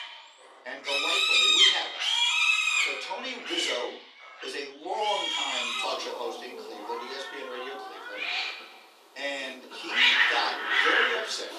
and delightfully we have it. So, Tony Rizzo is a longtime talk show host in Cleveland, ESPN Radio Cleveland. And he got very upset